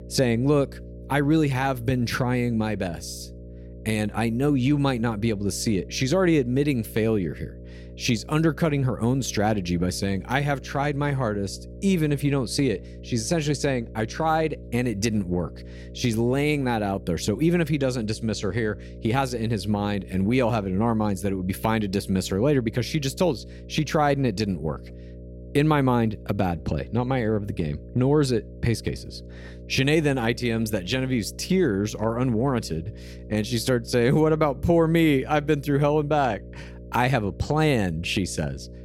saying, Look, I really have been trying my best. And I know you might not be able to see it. She's already admitting failure here. She's undercutting her own strategy by saying, I have tried my hardest, even if you don't see it. She's essentially saying, I tried and it didn't work. She's laying that out there. So even if he doesn't dismiss her here, he has it in his mind. And we all have it in our minds that it would be fine to dismiss her later because she just told us she tried and it didn't work. In my mind, a bad play, not my error of the game, nor is it pace cases. Sinead then ITMs that Genevieve's tears are unwarranted, and she starts saying, What about poor me? I've been through hell and back. I have a plan, she says.